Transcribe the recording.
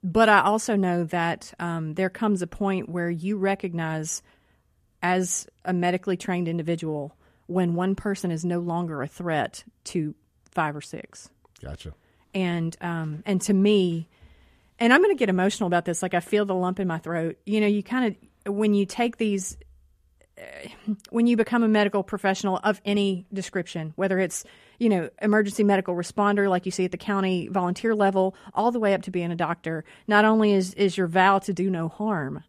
but i also know that um there comes a point where you recognize as a medically trained individual when one person is no longer a threat to five or six gotcha and um and to me and I'm going to get emotional about this like I feel the lump in my throat. You know, you kind of when you take these uh, when you become a medical professional of any description, whether it's, you know, emergency medical responder like you see at the county volunteer level all the way up to being a doctor, not only is is your vow to do no harm,